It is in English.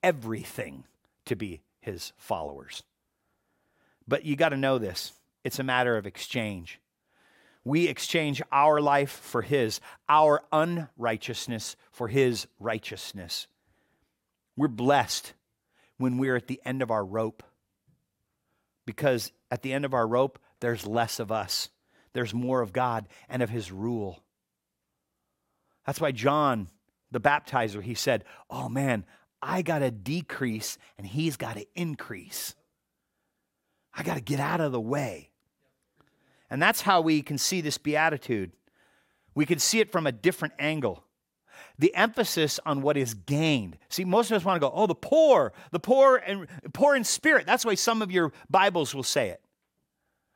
everything to be his followers. But you got to know this, it's a matter of exchange. We exchange our life for his, our unrighteousness for his righteousness. We're blessed When we're at the end of our rope. Because at the end of our rope, there's less of us. There's more of God and of His rule. That's why John, the baptizer, he said, Oh man, I gotta decrease and He's gotta increase. I gotta get out of the way. And that's how we can see this beatitude. We can see it from a different angle. The emphasis on what is gained. See, most of us want to go, oh, the poor, the poor and poor in spirit. That's the way some of your Bibles will say it.